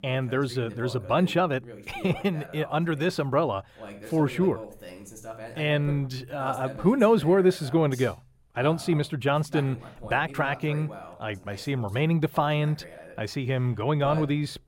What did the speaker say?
and there's a there's a bunch of it in, in, under this umbrella for sure. And uh, who knows where this is going to go? I don't see Mister Johnston backtracking. I I see him remaining defiant. I see him going on with these